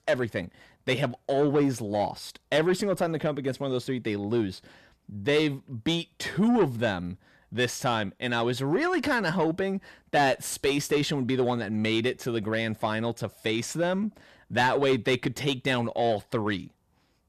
everything, they have always lost. Every single time they come up against one of those three, they lose. They've beat two of them. This time, and I was really kind of hoping that Space Station would be the one that made it to the grand final to face them. That way, they could take down all three